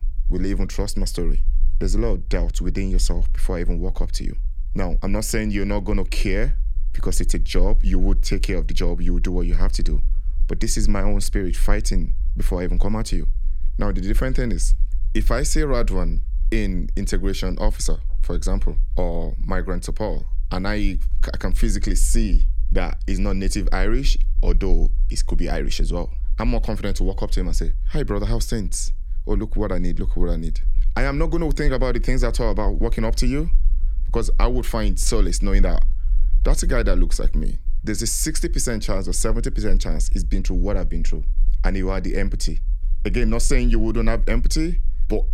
Will he even trust my story? There's a lot of doubt within yourself before I even walk up to you. Now, I'm not saying you're not going to care because it's a job. You would take care of the job. You would do what you have to do. But this is my own spirit fighting before I even come out to you. Now, the different thing is if I see Radwan in integration officer, for example, or migrant to Paul, and I, I can physically see that is not native Irish, although it could be Irish as well. I'm more confident to walk up to him and say, hi brother, how's things? Oh, look what I need, look what I need. I am not going to think about the things I all about walking up to you because I would find solace knowing that that's a guy that looks like me. There's a 60% chance or 70% chance he's been through what I've been through and you are the empathy. Again, not saying you wouldn't have empathy, but